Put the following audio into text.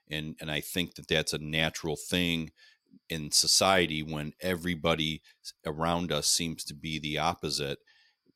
and and I think that that's a natural thing in society when everybody around us seems to be the opposite.